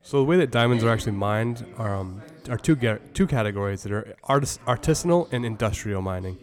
So, the way that diamonds are actually mined are um, are two two categories that are artis- artisanal and industrial mining.